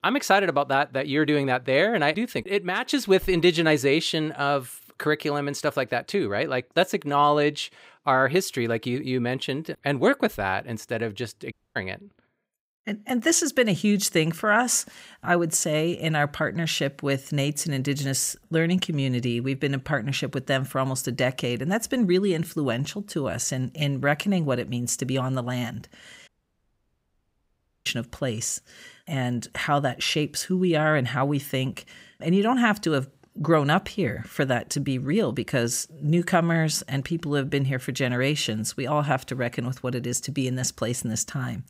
I'm excited about that, that you're doing that there. And I do think it matches with indigenization of curriculum and stuff like that too, right? Like, let's acknowledge our history, like you you mentioned, and work with that instead of just ignoring it. And, and this has been a huge thing for us i would say in our partnership with nate's and indigenous learning community we've been in partnership with them for almost a decade and that's been really influential to us in in reckoning what it means to be on the land consideration of place and how that shapes who we are and how we think and you don't have to have Grown up here for that to be real, because newcomers and people who have been here for generations, we all have to reckon with what it is to be in this place in this time.